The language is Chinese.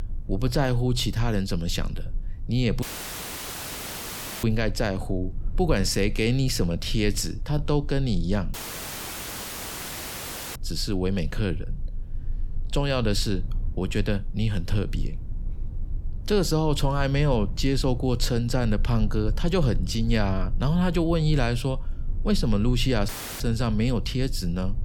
，我不在乎其他人怎么想的，你也不应该在乎。”不管谁给你什么贴纸，他都跟你一样，只是唯美客人。重要的是，我觉得你很特别。这个时候，从来没有接受过称赞的胖哥，他就很惊讶，然后他就问一来说：“为什么露西亚身上没有贴纸呢